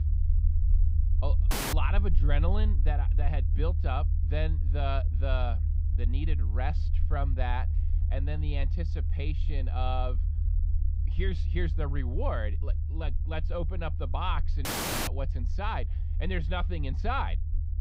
a, lot of adrenaline that that had built up then the the the needed rest from that and then the anticipation of here's here's the reward. Let, let, let's open up the box and out what's inside and there's nothing inside.